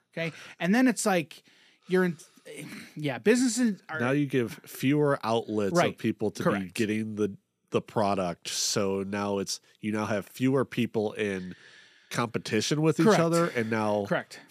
Okay? And then it's like you're in yeah, businesses. Are- now you give fewer outlets right. of people to correct. be getting the the product. So now it's you now have fewer people in competition with each correct. other, and now correct